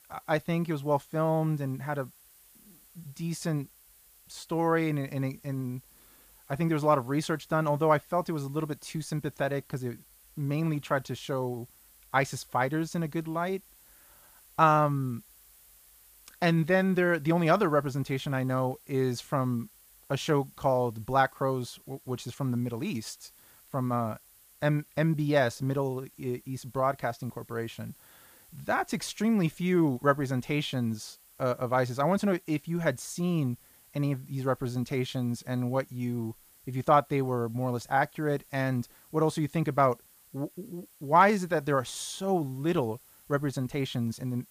I think it was well filmed and had a decent story. and And, and I think there was a lot of research done. Although I felt it was a little bit too sympathetic because it mainly tried to show ISIS fighters in a good light. Um, and then there, the only other representation I know is from a show called Black Crows, which is from the Middle East, from uh, M- MBS, Middle East Broadcasting Corporation. That's extremely few representations uh, of ISIS. I want to know if you had seen any of these representations and what you, if you thought they were more or less accurate, and what also you think about w- w- why is it that there are so little representations in the,